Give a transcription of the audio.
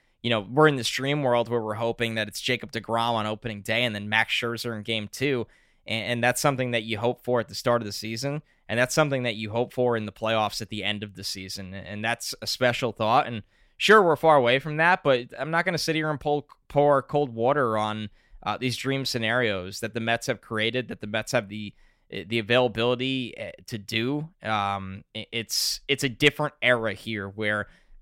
you know, we're in the stream world where we're hoping that it's Jacob DeGrom on Opening Day and then Max Scherzer in Game Two, and, and that's something that you hope for at the start of the season. And that's something that you hope for in the playoffs at the end of the season, and that's a special thought. And sure, we're far away from that, but I'm not going to sit here and pull, pour cold water on uh, these dream scenarios that the Mets have created, that the Mets have the the availability to do. Um, it's it's a different era here where